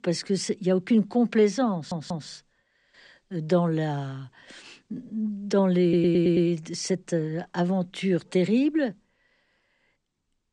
parce que il y a aucune complaisance dans la dans les, cette aventure terrible